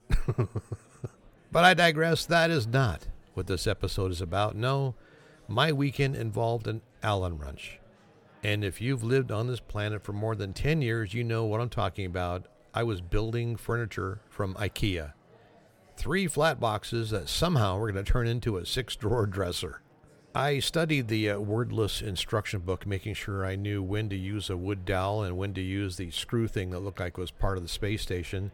but I digress, that is not what this episode is about. No, my weekend involved an allen wrench. And if you've lived on this planet for more than ten years, you know what I'm talking about. I was building furniture from IKEA. Three flat boxes that somehow are gonna turn into a six drawer dresser. I studied the uh, wordless instruction book, making sure I knew when to use a wood dowel and when to use the screw thing that looked like it was part of the space station.